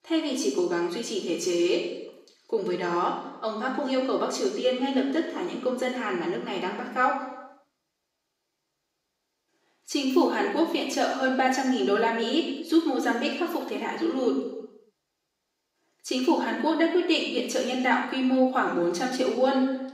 thay vì chỉ cố gắng duy trì thể chế. Cùng với đó, ông Park cũng yêu cầu Bắc Triều Tiên ngay lập tức thả những công dân Hàn mà nước này đang bắt cóc. Chính phủ Hàn Quốc viện trợ hơn 300.000 đô la Mỹ giúp Mozambique khắc phục thiệt hại rũ lụt chính phủ Hàn Quốc đã quyết định viện trợ nhân đạo quy mô khoảng 400 triệu won,